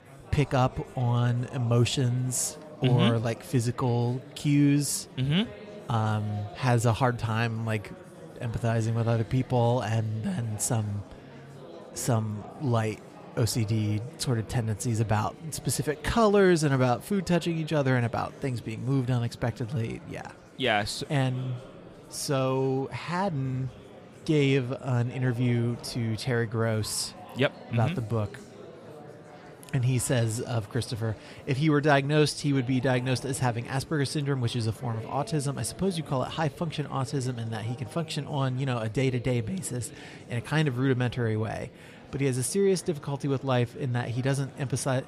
pick up on emotions or mm-hmm. like physical cues, mm-hmm. um, has a hard time like empathizing with other people. And then some, some light, OCD sort of tendencies about specific colors and about food touching each other and about things being moved unexpectedly. Yeah. Yes. And so Haddon gave an interview to Terry Gross. Yep. About mm-hmm. the book. And he says of Christopher, if he were diagnosed, he would be diagnosed as having Asperger's syndrome, which is a form of autism. I suppose you call it high-function autism, in that he can function on, you know, a day-to-day basis in a kind of rudimentary way. But he has a serious difficulty with life in that he doesn't